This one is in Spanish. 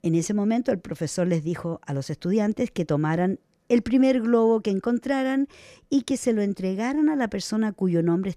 En ese momento el profesor les dijo a los estudiantes que tomaran el primer globo que encontraran y que se lo entregaran a la persona cuyo nombre